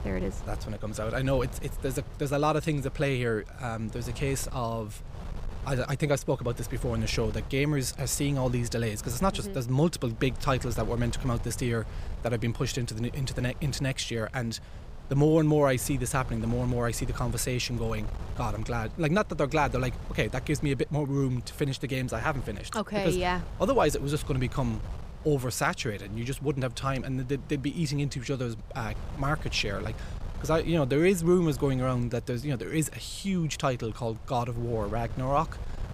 there it is that's when it comes out i know it's, it's there's a there's a lot of things at play here um, there's a case of I, I think i spoke about this before in the show that gamers are seeing all these delays because it's not just mm-hmm. there's multiple big titles that were meant to come out this year that have been pushed into the into the ne- into next year and the more and more i see this happening the more and more i see the conversation going god i'm glad like not that they're glad they're like okay that gives me a bit more room to finish the games i haven't finished okay because yeah otherwise it was just going to become oversaturated and you just wouldn't have time and they'd be eating into each other's uh, market share like because i you know there is rumors going around that there's you know there is a huge title called god of war ragnarok